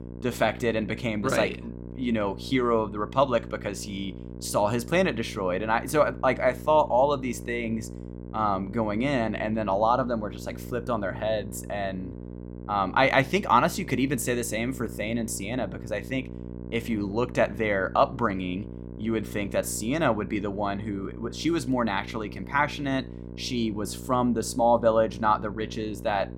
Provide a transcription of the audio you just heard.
defected and became this right. like you know hero of the republic because he saw his planet destroyed and i so I, like i thought all of these things um going in and then a lot of them were just like flipped on their heads and um i i think honestly you could even say the same for Thane and Sienna because i think if you looked at their upbringing you would think that Sienna would be the one who she was more naturally compassionate she was from the small village not the riches that